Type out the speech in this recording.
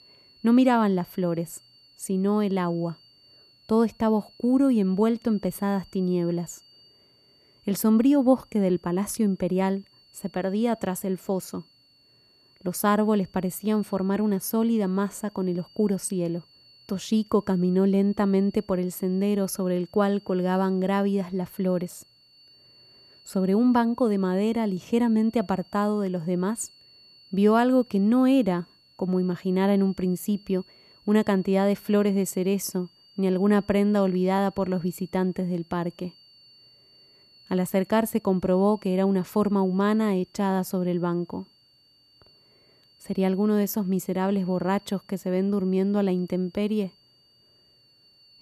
No miraban las flores, sino el agua. Todo estaba oscuro y envuelto en pesadas tinieblas. El sombrío bosque del Palacio Imperial se perdía tras el foso. Los árboles parecían formar una sólida masa con el oscuro cielo. Toshico caminó lentamente por el sendero sobre el cual colgaban grávidas las flores. Sobre un banco de madera ligeramente apartado de los demás, vio algo que no era, como imaginara en un principio, una cantidad de flores de cerezo ni alguna prenda olvidada por los visitantes del parque. Al acercarse comprobó que era una forma humana echada sobre el banco. Sería alguno de esos miserables borrachos que se ven durmiendo a la intemperie.